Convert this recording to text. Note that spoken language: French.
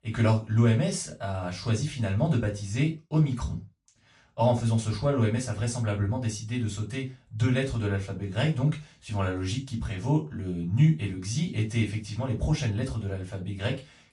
et que leur, l'OMS a choisi finalement de baptiser Omicron. Or, en faisant ce choix, l'OMS a vraisemblablement décidé de sauter deux lettres de l'alphabet grec. Donc, suivant la logique qui prévaut, le nu et le xi étaient effectivement les prochaines lettres de l'alphabet grec